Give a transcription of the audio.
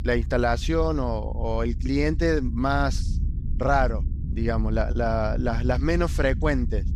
la instalación o, o el cliente más raro digamos la, la, la, las, las menos frecuentes